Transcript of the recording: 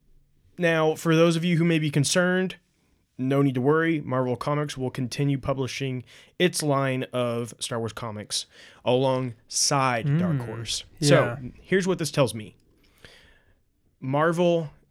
now, for those of you who may be concerned, no need to worry. Marvel Comics will continue publishing its line of Star Wars comics alongside mm. Dark Horse. Yeah. So, here's what this tells me: Marvel